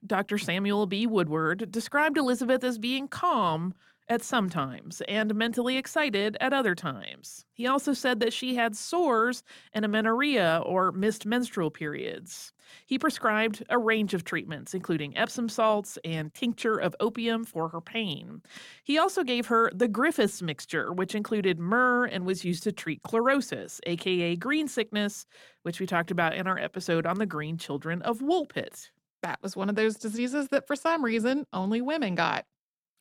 Dr. Samuel B. Woodward, described Elizabeth as being calm. At some times and mentally excited at other times. He also said that she had sores and amenorrhea or missed menstrual periods. He prescribed a range of treatments, including Epsom salts and tincture of opium for her pain. He also gave her the Griffiths mixture, which included myrrh and was used to treat chlorosis, aka green sickness, which we talked about in our episode on the green children of Woolpit. That was one of those diseases that for some reason only women got.